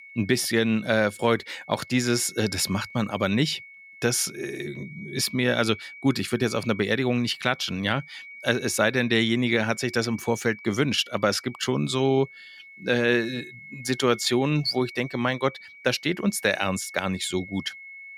ein bisschen äh, freut. Auch dieses, äh, das macht man aber nicht. Das ist mir also gut, ich würde jetzt auf einer Beerdigung nicht klatschen, ja es sei denn derjenige, hat sich das im Vorfeld gewünscht, aber es gibt schon so äh, Situationen, wo ich denke, mein Gott, da steht uns der Ernst gar nicht so gut.